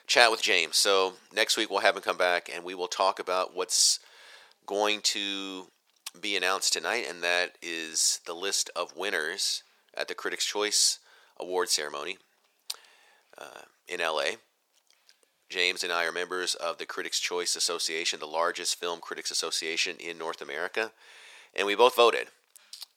chat with james so next week we'll have him come back and we will talk about what's going to be announced tonight and that is the list of winners at the critics choice award ceremony uh, in LA. James and I are members of the Critics' Choice Association, the largest film critics' association in North America, and we both voted.